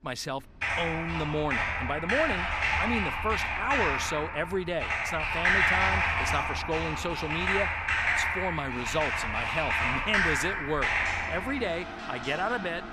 myself own the morning. And by the morning, I mean the first hour or so every day. It's not family time, it's not for scrolling social media, it's for my results and my health. And man, does it work! Every day, I get out of bed,